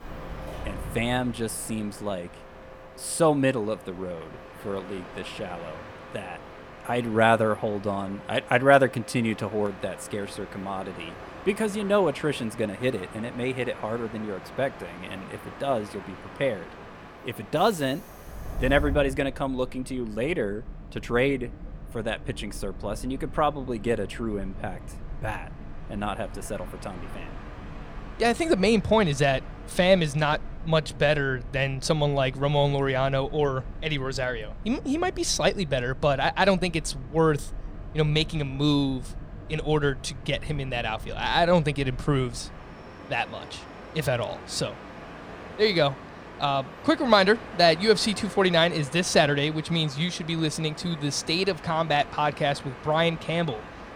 and Fam just seems like so middle of the road for a league this shallow that I'd rather hold on. I'd, I'd rather continue to hoard that scarcer commodity because you know attrition's going to hit it, and it may hit it harder than you're expecting. And if it does, you'll be prepared. If it doesn't, then everybody's going to come looking to you later to trade for that pitching surplus and you could probably get a true impact bat and not have to settle for tommy pham yeah i think the main point is that pham is not much better than someone like ramon loriano or eddie rosario he, he might be slightly better but I, I don't think it's worth you know making a move in order to get him in that outfield i, I don't think it improves that much if at all so there you go uh, quick reminder that UFC 249 is this Saturday, which means you should be listening to the State of Combat podcast with Brian Campbell.